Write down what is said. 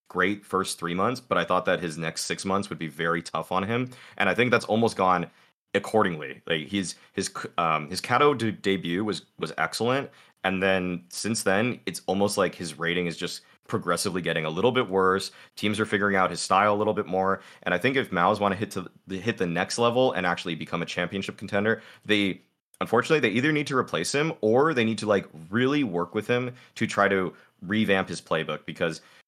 great first three months, but I thought that his next six months would be very tough on him, and I think that's almost gone accordingly. Like his his um his Cato de- debut was was excellent, and then since then it's almost like his rating is just progressively getting a little bit worse. Teams are figuring out his style a little bit more, and I think if Mao's want to hit to hit the next level and actually become a championship contender, they Unfortunately, they either need to replace him or they need to like really work with him to try to revamp his playbook. Because